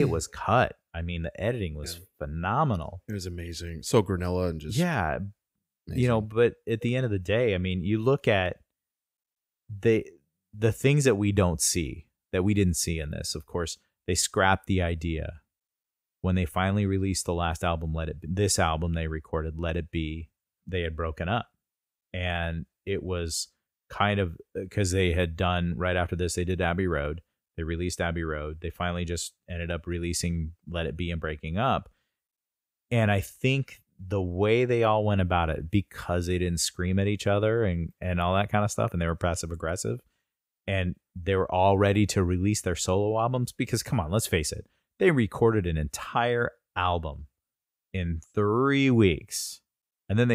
it was cut i mean the editing was yeah. phenomenal it was amazing so granola and just yeah amazing. you know but at the end of the day i mean you look at the the things that we don't see that we didn't see in this of course they scrapped the idea when they finally released the last album let it be, this album they recorded let it be they had broken up and it was Kind of because they had done right after this, they did Abbey Road. They released Abbey Road. They finally just ended up releasing Let It Be and breaking up. And I think the way they all went about it, because they didn't scream at each other and and all that kind of stuff, and they were passive aggressive, and they were all ready to release their solo albums. Because come on, let's face it, they recorded an entire album in three weeks, and then